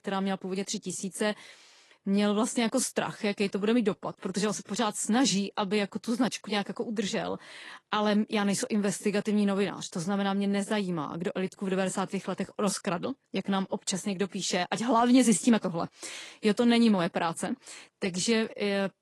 která měla původně tři tisíce, měl vlastně jako strach, jaký to bude mít dopad, protože on se pořád snaží, aby jako tu značku nějak jako udržel, ale já nejsem investigativní novinář, to znamená, mě nezajímá, kdo elitku v 90. letech rozkradl, jak nám občas někdo píše, ať hlavně zjistíme tohle. Jo, to není moje práce, takže